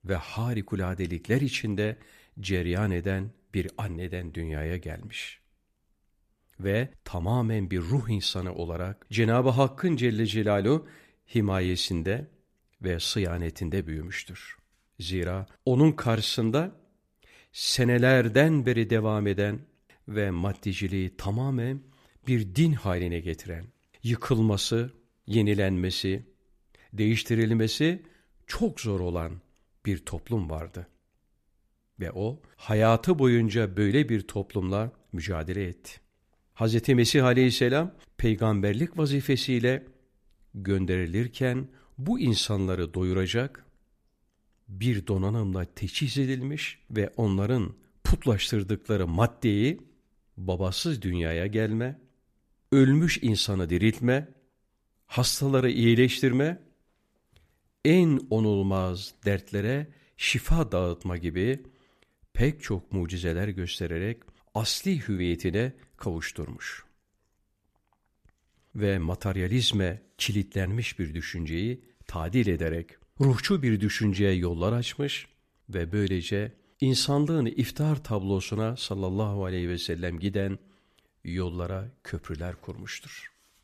ve harikuladelikler içinde ceryan eden bir anneden dünyaya gelmiş. Ve tamamen bir ruh insanı olarak Cenab-ı Hakk'ın Celle Celaluhu himayesinde ve sıyanetinde büyümüştür. Zira onun karşısında senelerden beri devam eden ve maddiciliği tamamen bir din haline getiren, yıkılması, yenilenmesi, değiştirilmesi çok zor olan bir toplum vardı. Ve o hayatı boyunca böyle bir toplumla mücadele etti. Hz. Mesih aleyhisselam peygamberlik vazifesiyle gönderilirken bu insanları doyuracak bir donanımla teçhiz edilmiş ve onların putlaştırdıkları maddeyi babasız dünyaya gelme, ölmüş insanı diriltme, hastaları iyileştirme, en onulmaz dertlere şifa dağıtma gibi pek çok mucizeler göstererek asli hüviyetine kavuşturmuş. Ve materyalizme kilitlenmiş bir düşünceyi tadil ederek ruhçu bir düşünceye yollar açmış ve böylece insanlığın iftar tablosuna sallallahu aleyhi ve sellem giden yollara köprüler kurmuştur.